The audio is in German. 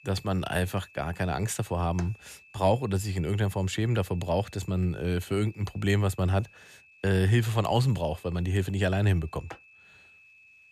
dass man einfach gar keine Angst davor haben braucht oder sich in irgendeiner Form schämen davor braucht, dass man äh, für irgendein Problem, was man hat, äh, Hilfe von außen braucht, weil man die Hilfe nicht alleine hinbekommt.